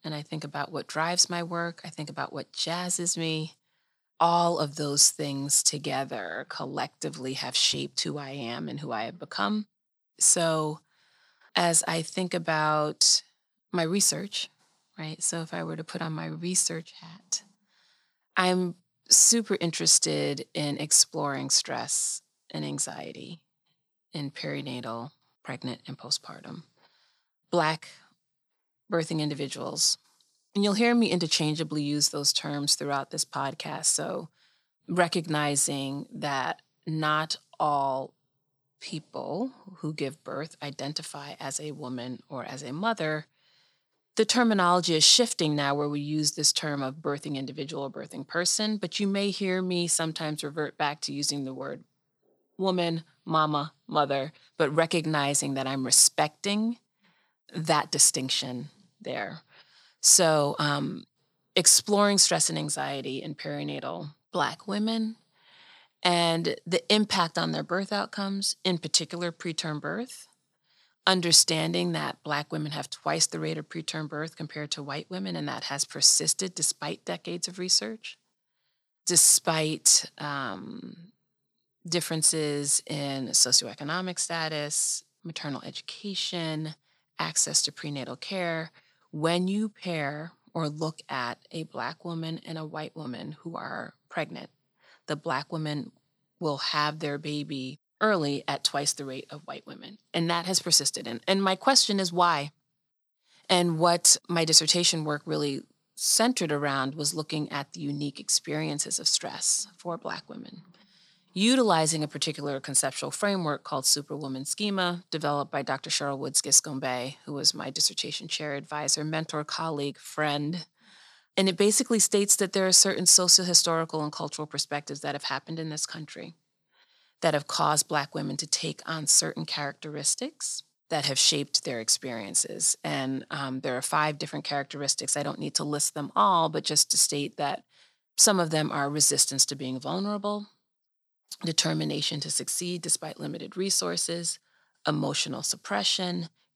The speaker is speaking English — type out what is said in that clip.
and I think about what drives my work, I think about what jazzes me, all of those things together collectively have shaped who I am and who I have become. So, as I think about my research, right? So, if I were to put on my research hat, I'm super interested in exploring stress. And anxiety in perinatal, pregnant, and postpartum. Black birthing individuals. And you'll hear me interchangeably use those terms throughout this podcast. So, recognizing that not all people who give birth identify as a woman or as a mother, the terminology is shifting now where we use this term of birthing individual or birthing person. But you may hear me sometimes revert back to using the word. Woman, mama, mother, but recognizing that I'm respecting that distinction there. So, um, exploring stress and anxiety in perinatal Black women and the impact on their birth outcomes, in particular, preterm birth, understanding that Black women have twice the rate of preterm birth compared to white women, and that has persisted despite decades of research, despite um, differences in socioeconomic status maternal education access to prenatal care when you pair or look at a black woman and a white woman who are pregnant the black woman will have their baby early at twice the rate of white women and that has persisted and, and my question is why and what my dissertation work really centered around was looking at the unique experiences of stress for black women Utilizing a particular conceptual framework called Superwoman Schema, developed by Dr. Cheryl Woods Giscombe, who was my dissertation chair, advisor, mentor, colleague, friend. And it basically states that there are certain social, historical, and cultural perspectives that have happened in this country that have caused Black women to take on certain characteristics that have shaped their experiences. And um, there are five different characteristics. I don't need to list them all, but just to state that some of them are resistance to being vulnerable. Determination to succeed despite limited resources, emotional suppression,